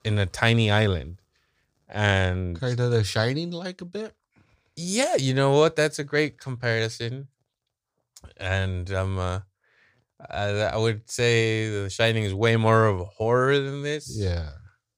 in a tiny island. and Kind of the Shining-like a bit? Yeah, you know what? That's a great comparison. And I'm... Um, uh, uh, i would say the shining is way more of a horror than this